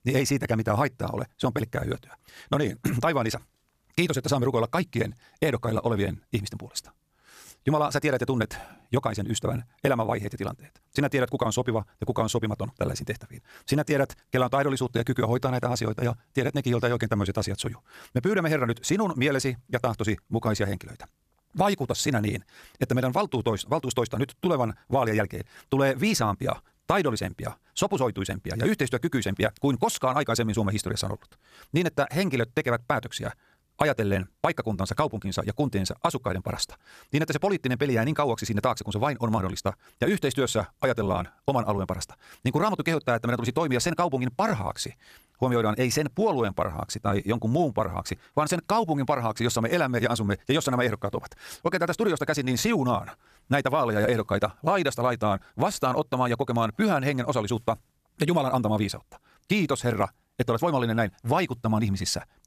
niin ei siitäkään mitään haittaa ole. Se on pelkkää hyötyä. No niin, taivaan isä. Kiitos, että saamme rukoilla kaikkien ehdokkailla olevien ihmisten puolesta. Jumala, sä tiedät ja tunnet jokaisen ystävän elämänvaiheet ja tilanteet. Sinä tiedät, kuka on sopiva ja kuka on sopimaton tällaisiin tehtäviin. Sinä tiedät, kellä on taidollisuutta ja kykyä hoitaa näitä asioita ja tiedät nekin, joilta ei oikein tämmöiset asiat sujuu. Me pyydämme Herra nyt sinun mielesi ja tahtosi mukaisia henkilöitä. Vaikuta sinä niin, että meidän valtuustoista nyt tulevan vaalien jälkeen tulee viisaampia, taidollisempia, sopusoituisempia ja yhteistyökykyisempiä kuin koskaan aikaisemmin Suomen historiassa on ollut niin, että henkilöt tekevät päätöksiä ajatellen paikkakuntansa, kaupunkinsa ja kuntiensa asukkaiden parasta. Niin, että se poliittinen peli jää niin kauaksi sinne taakse, kun se vain on mahdollista. Ja yhteistyössä ajatellaan oman alueen parasta. Niin kuin Raamattu kehottaa, että meidän tulisi toimia sen kaupungin parhaaksi, huomioidaan ei sen puolueen parhaaksi tai jonkun muun parhaaksi, vaan sen kaupungin parhaaksi, jossa me elämme ja asumme ja jossa nämä ehdokkaat ovat. Okei, tästä studiosta käsin niin siunaan näitä vaaleja ja ehdokkaita laidasta laitaan vastaan ottamaan ja kokemaan pyhän hengen osallisuutta ja Jumalan antamaa viisautta. Kiitos Herra, että olet voimallinen näin vaikuttamaan ihmisissä,